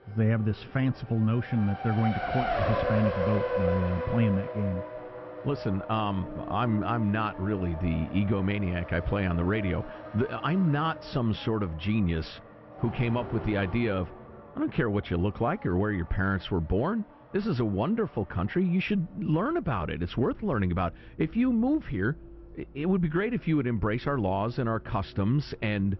Because they have this fanciful notion that they're going to court the Hispanic vote by uh, playing that game. Listen, um, I'm, I'm not really the egomaniac I play on the radio. The, I'm not some sort of genius who came up with the idea of I don't care what you look like or where your parents were born. This is a wonderful country. You should learn about it, it's worth learning about. If you move here, it would be great if you would embrace our laws and our customs and